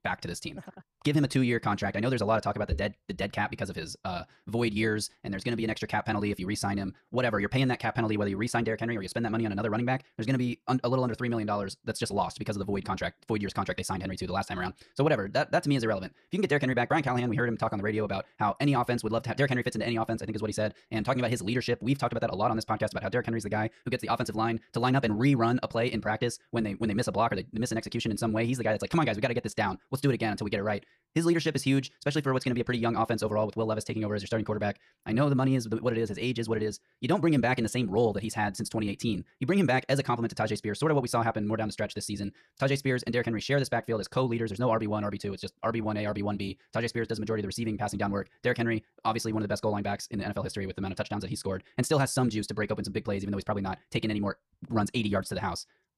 back to this team. Give him a two-year contract. I know there's a lot of talk about the dead the dead cap because of his uh, void years, and there's going to be an extra cap penalty if you re-sign him. Whatever you're paying that cap penalty, whether you re-sign Derrick Henry or you spend that money on another running back, there's going to be un- a little under three million dollars that's just lost because of the void contract. Foyd year's contract they signed Henry to the last time around. So whatever. That that to me is irrelevant. If you can get Derek Henry back, Brian Callahan, we heard him talk on the radio about how any offense would love to have Derek Henry fits into any offense, I think is what he said. And talking about his leadership, we've talked about that a lot on this podcast about how Derrick Henry's the guy who gets the offensive line to line up and rerun a play in practice when they when they miss a block or they, they miss an execution in some way. He's the guy that's like, come on, guys, we gotta get this down. Let's do it again until we get it right. His leadership is huge, especially for what's going to be a pretty young offense overall, with Will Levis taking over as your starting quarterback. I know the money is the, what it is. His age is what it is. You don't bring him back in the same role that he's had since 2018. You bring him back as a compliment to Tajay Spears, sort of what we saw happen more down the stretch this season. Tajay Spears and Derrick Henry share this backfield as co leaders. There's no RB1, RB2. It's just RB1A, RB1B. Tajay Spears does a majority of the receiving, passing down work. Derrick Henry. Obviously, one of the best goal line backs in the NFL history, with the amount of touchdowns that he scored, and still has some juice to break open some big plays. Even though he's probably not taking any more runs, eighty yards to the house.